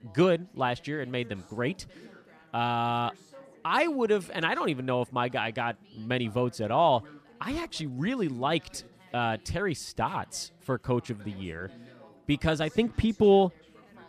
good last year and made them great. Uh I would have and I don't even know if my guy got many votes at all. I actually really liked uh Terry Stotts for Coach of the Year because I think people